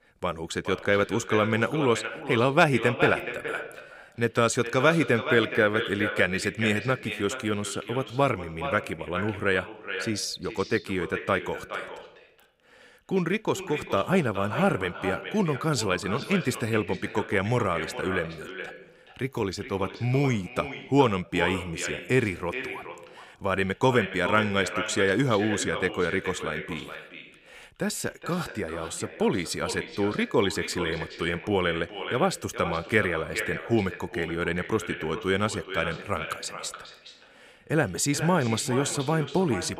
vanhukset, jotka eivät uskalla mennä ulos, heillä on vähiten pelättävää. Ne taas, jotka vähiten pelkäävät, eli känniset miehet nakkikioskionossa, ovat varmimmin väkivallan uhreja, siis joko tekijöitä tai kohteita. Kun rikos kohtaa aina vain harvempia, kunnon kansalaisen on entistä helpompi kokea moraalista ylemmyyttä. Rikolliset ovat muita, huonompia ihmisiä, eri rotua. Vaadimme kovempia rangaistuksia ja yhä uusia tekoja rikoslain piiriin. Tässä kahtiajaossa poliisi asettuu rikolliseksi leimattujen puolelle ja vastustamaan kerjäläisten, huumekokeilijoiden ja prostituoitujen asiakkaiden rankaisemista. Elämme siis maailmassa, jossa vain poliisi